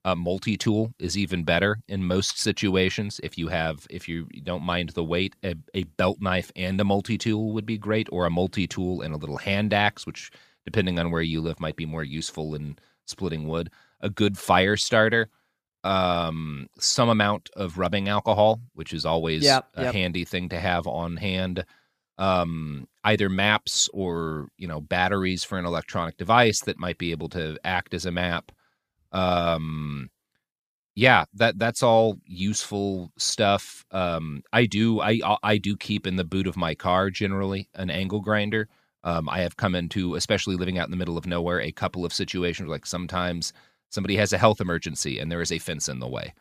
a multi-tool is even better in most situations if you have if you don't mind the weight a, a belt knife and a multi-tool would be great or a multi-tool and a little hand axe which depending on where you live might be more useful in splitting wood a good fire starter um, some amount of rubbing alcohol which is always yep, a yep. handy thing to have on hand um either maps or you know batteries for an electronic device that might be able to act as a map um yeah that that's all useful stuff um I do I I do keep in the boot of my car generally an angle grinder um I have come into especially living out in the middle of nowhere a couple of situations like sometimes somebody has a health emergency and there is a fence in the way